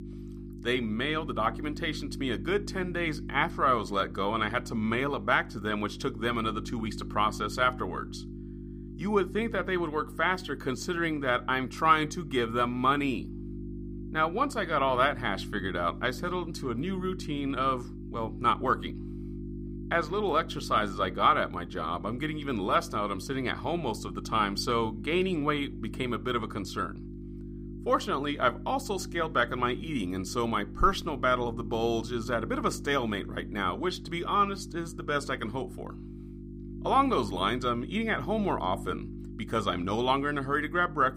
They mailed the documentation to me a good 10 days after I was let go, and I had to mail it back to them, which took them another two weeks to process afterwards. You would think that they would work faster considering that I'm trying to give them money. Now, once I got all that hash figured out, I settled into a new routine of, well, not working. As little exercise as I got at my job, I'm getting even less now that I'm sitting at home most of the time, so gaining weight became a bit of a concern. Fortunately, I've also scaled back on my eating, and so my personal battle of the bulge is at a bit of a stalemate right now, which, to be honest, is the best I can hope for. Along those lines, I'm eating at home more often. Because I'm no longer in a hurry to grab